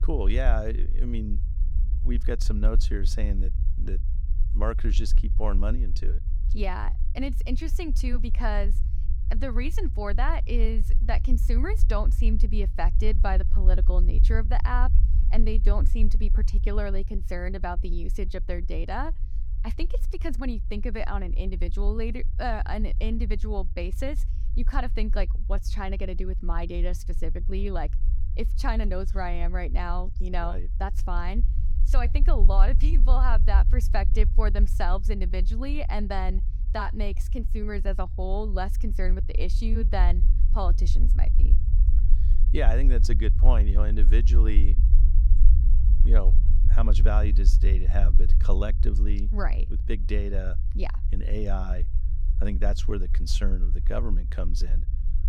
cool yeah i, I mean We've got some notes here saying that, that marketers just keep pouring money into it, yeah. And it's interesting, too, because the reason for that is that consumers don't seem to be affected by the political nature of the app, and they don't seem to be particularly concerned about the usage of their data. I think it's because when you think of it on an individual later uh, an individual basis, you kind of think, like, what's China going to do with my data specifically? Like, if China knows where I am right now, you know, right. that's fine so i think a lot of people have that perspective for themselves individually and then that makes consumers as a whole less concerned with the issue than politicians might be yeah i think that's a good point you know individually you know how much value does the data have but collectively right with big data yeah and ai i think that's where the concern of the government comes in